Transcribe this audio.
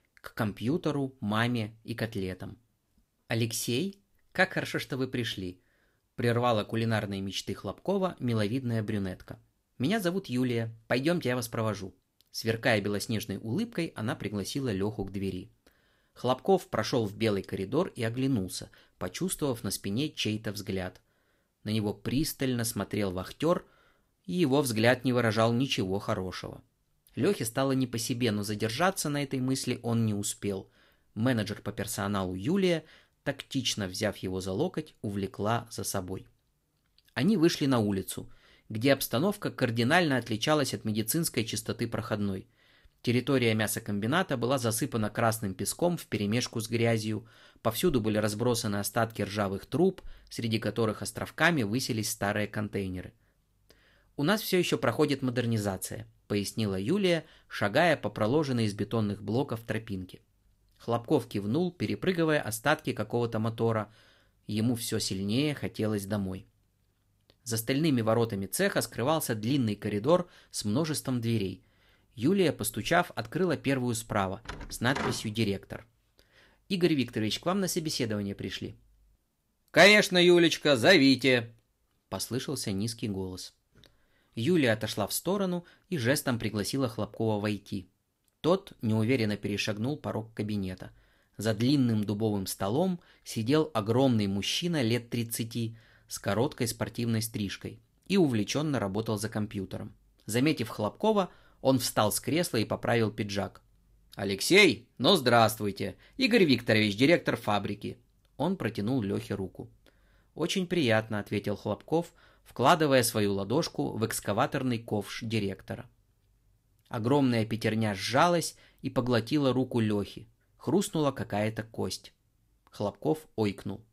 к компьютеру, маме и котлетам. «Алексей, как хорошо, что вы пришли!» Прервала кулинарные мечты Хлопкова миловидная брюнетка. «Меня зовут Юлия. Пойдемте, я вас провожу». Сверкая белоснежной улыбкой, она пригласила Леху к двери. Хлопков прошел в белый коридор и оглянулся, почувствовав на спине чей-то взгляд. На него пристально смотрел вахтер, и его взгляд не выражал ничего хорошего. Лехе стало не по себе, но задержаться на этой мысли он не успел. Менеджер по персоналу Юлия, тактично взяв его за локоть, увлекла за собой. Они вышли на улицу где обстановка кардинально отличалась от медицинской чистоты проходной. Территория мясокомбината была засыпана красным песком в перемешку с грязью. Повсюду были разбросаны остатки ржавых труб, среди которых островками высились старые контейнеры. «У нас все еще проходит модернизация», – пояснила Юлия, шагая по проложенной из бетонных блоков тропинке. Хлопков кивнул, перепрыгивая остатки какого-то мотора. Ему все сильнее хотелось домой. За стальными воротами цеха скрывался длинный коридор с множеством дверей. Юлия, постучав, открыла первую справа с надписью «Директор». «Игорь Викторович, к вам на собеседование пришли». «Конечно, Юлечка, зовите!» – послышался низкий голос. Юлия отошла в сторону и жестом пригласила Хлопкова войти. Тот неуверенно перешагнул порог кабинета. За длинным дубовым столом сидел огромный мужчина лет тридцати, с короткой спортивной стрижкой и увлеченно работал за компьютером. Заметив Хлопкова, он встал с кресла и поправил пиджак. «Алексей, ну здравствуйте! Игорь Викторович, директор фабрики!» Он протянул Лехе руку. «Очень приятно», — ответил Хлопков, вкладывая свою ладошку в экскаваторный ковш директора. Огромная пятерня сжалась и поглотила руку Лехи. Хрустнула какая-то кость. Хлопков ойкнул.